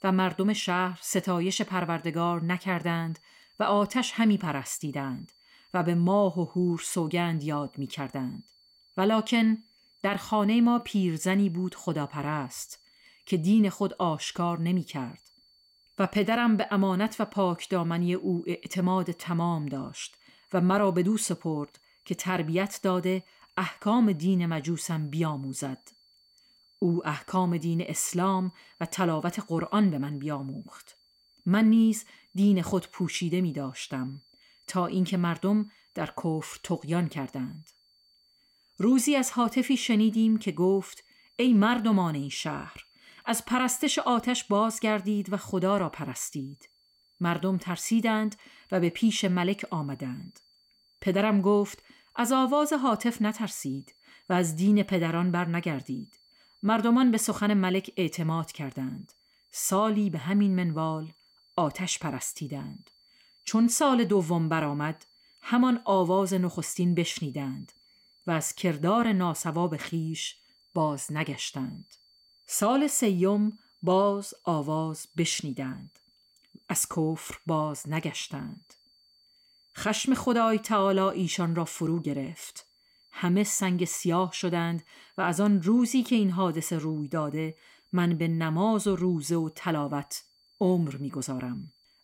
و مردم شهر ستایش پروردگار نکردند و آتش همی پرستیدند و به ماه و هور سوگند یاد می کردند ولیکن در خانه ما پیرزنی بود خداپرست که دین خود آشکار نمی کرد و پدرم به امانت و پاک پاکدامنی او اعتماد تمام داشت و مرا به دو سپرد که تربیت داده احکام دین مجوسم بیاموزد او احکام دین اسلام و تلاوت قرآن به من بیاموخت من نیز دین خود پوشیده می داشتم تا اینکه مردم در کفر تقیان کردند روزی از حاطفی شنیدیم که گفت ای مردمان این شهر از پرستش آتش بازگردید و خدا را پرستید. مردم ترسیدند و به پیش ملک آمدند. پدرم گفت از آواز حاطف نترسید و از دین پدران بر نگردید. مردمان به سخن ملک اعتماد کردند. سالی به همین منوال آتش پرستیدند. چون سال دوم برآمد همان آواز نخستین بشنیدند و از کردار ناسواب خیش باز نگشتند. سال سیوم باز آواز بشنیدند از کفر باز نگشتند خشم خدای تعالی ایشان را فرو گرفت همه سنگ سیاه شدند و از آن روزی که این حادث روی داده من به نماز و روزه و تلاوت عمر می گذارم